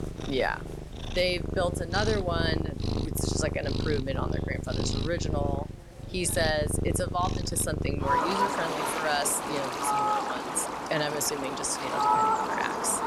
yeah they've built another one which is just like an improvement on their grandfather's original he says it's evolved into something more user friendly for us you know these newer ones and i'm assuming just you know depending on their acts